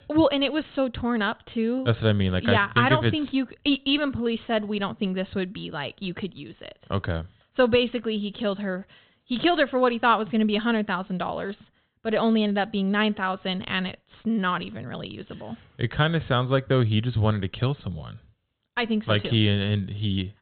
well and it was so torn up too that's what i mean like yeah i, think I don't think it's... you even police said we don't think this would be like you could use it okay so basically he killed her he killed her for what he thought was going to be a hundred thousand dollars but it only ended up being nine thousand and it's not even really usable it kind of sounds like though he just wanted to kill someone i think so like too. he and, and he